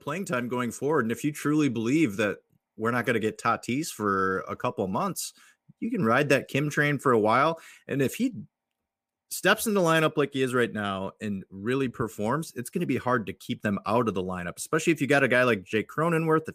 time going forward. And if you truly believe that we're not going to get Tatis for a couple of months, you can ride that Kim train for a while. And if he steps in the lineup like he is right now and really performs, it's going to be hard to keep them out of the lineup. Especially if you got a guy like Jake Cronenworth.